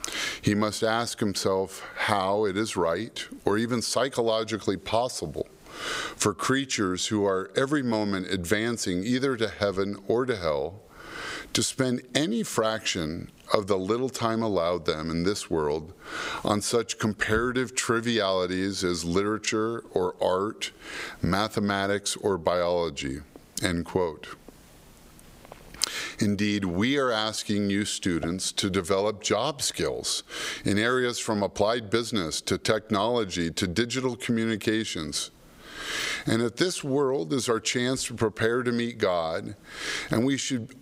He must ask himself how it is right or even psychologically possible. For creatures who are every moment advancing either to heaven or to hell to spend any fraction of the little time allowed them in this world on such comparative trivialities as literature or art, mathematics or biology. End quote Indeed, we are asking you students to develop job skills in areas from applied business to technology to digital communications. And if this world is our chance to prepare to meet God, and we should